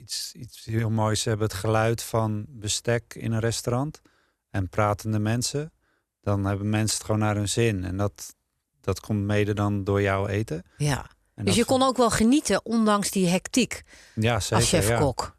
iets, iets heel moois. Ze hebben het geluid van bestek in een restaurant en pratende mensen. Dan hebben mensen het gewoon naar hun zin. En dat, dat komt mede dan door jouw eten. Ja. Dus je vond... kon ook wel genieten ondanks die hectiek ja, zeker. als chef-kok.